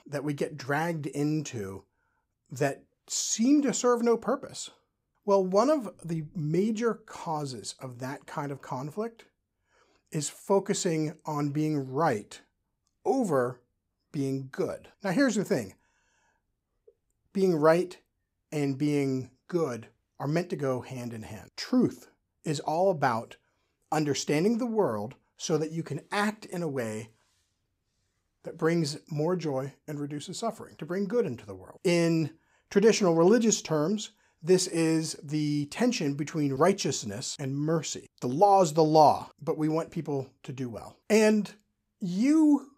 that we get dragged into, that seem to serve no purpose. Well, one of the major causes of that kind of conflict is focusing on being right over being good. Now, here's the thing being right and being good are meant to go hand in hand. Truth is all about understanding the world. So, that you can act in a way that brings more joy and reduces suffering, to bring good into the world. In traditional religious terms, this is the tension between righteousness and mercy. The law is the law, but we want people to do well. And you,